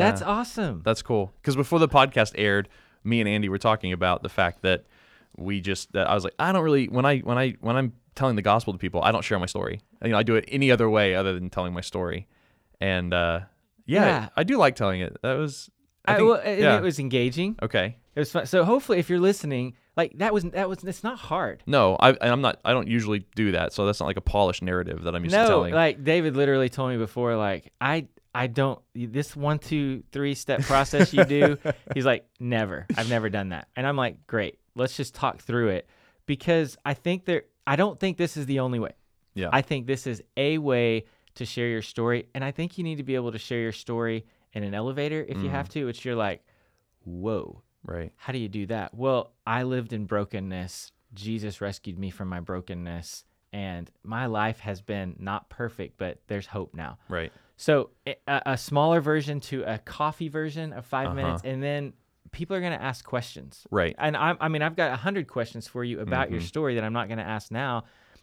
awesome that's cool because before the podcast aired me and andy were talking about the fact that we just that i was like i don't really when i when i when i'm telling the gospel to people i don't share my story I, you know i do it any other way other than telling my story and uh, yeah, yeah. I, I do like telling it that was I, think, I well, and yeah. it was engaging okay it was fun so hopefully if you're listening like, that was, that was, it's not hard. No, I, and I'm not, I don't usually do that. So, that's not like a polished narrative that I'm used no, to telling. Like, David literally told me before, like, I, I don't, this one, two, three step process you do, he's like, never, I've never done that. And I'm like, great, let's just talk through it because I think there, I don't think this is the only way. Yeah. I think this is a way to share your story. And I think you need to be able to share your story in an elevator if mm. you have to, which you're like, whoa. Right. How do you do that? Well, I lived in brokenness. Jesus rescued me from my brokenness, and my life has been not perfect, but there's hope now. Right. So a, a smaller version to a coffee version of five uh-huh. minutes, and then people are going to ask questions. Right. And I, I mean, I've got a hundred questions for you about mm-hmm. your story that I'm not going to ask now,